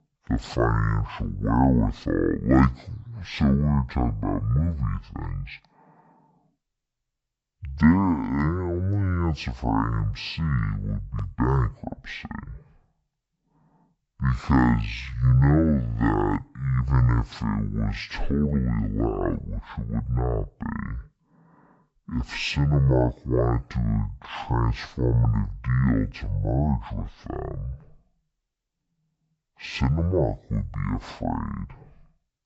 the financial wherewithal. Like, so we were talking about movie things the only answer for amc would be bankruptcy because you know that even if it was totally allowed, which it would not be, if cinemark wanted to do a transformative deal to merge with them, cinemark would be afraid